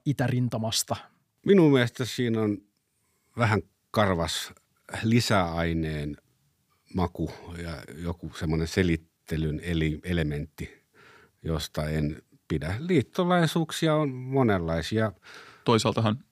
itärintamasta? Minun mielestä siinä on vähän karvas lisäaineen maku ja joku semmoinen selittelyn elementti, josta en pidä. Liittolaisuuksia on monenlaisia. Toisaaltahan